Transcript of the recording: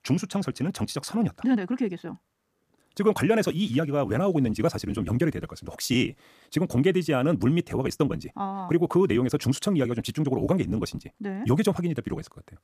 중수청 설치는 정치적 선언이었다. 네네. 그렇게 얘기했어요. 지금 관련해서 이 이야기가 왜 나오고 있는지가 사실은 좀 연결이 돼야 될것 같습니다 혹시 지금 공개되지 않은 물밑 대화가 있었던 건지 아. 그리고 그 내용에서 중수청 이야기가 좀 집중적으로 오간 게 있는 것인지 요게 네. 좀 확인이 될 필요가 있을 것